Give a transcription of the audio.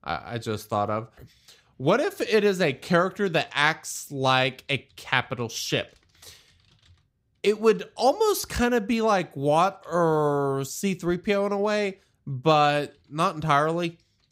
I just thought of. What if it is a character that acts like a capital ship? It would almost kind of be like Watt or C3PO in a way, but not entirely.